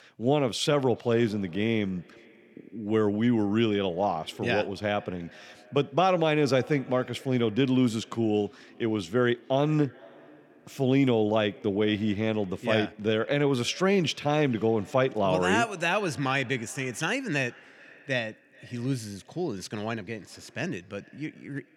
one of several plays in the game where we were really at a loss for yeah. what was happening. But bottom line is, I think Marcus Felino did lose his cool. It was very un. Felino like the way he handled the fight yeah. there, and it was a strange time to go and fight Lowry. Well, that that was my biggest thing. It's not even that that he loses his cool and it's going to wind up getting suspended. But you're 8:54